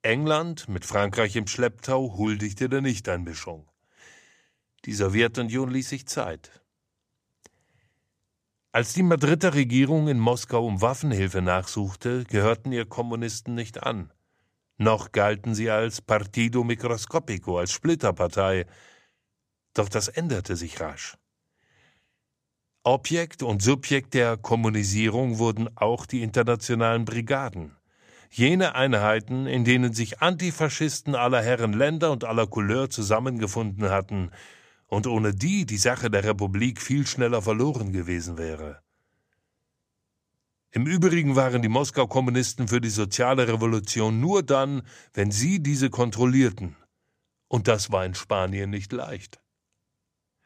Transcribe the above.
England mit Frankreich im Schlepptau huldigte der Nicht-Einmischung. Die Sowjetunion ließ sich Zeit. Als die Madrider Regierung in Moskau um Waffenhilfe nachsuchte, gehörten ihr Kommunisten nicht an. Noch galten sie als Partido Microskopico, als Splitterpartei. Doch das änderte sich rasch. Objekt und Subjekt der Kommunisierung wurden auch die internationalen Brigaden. Jene Einheiten, in denen sich Antifaschisten aller Herren Länder und aller Couleur zusammengefunden hatten, und ohne die die Sache der Republik viel schneller verloren gewesen wäre. Im Übrigen waren die Moskau-Kommunisten für die soziale Revolution nur dann, wenn sie diese kontrollierten, und das war in Spanien nicht leicht.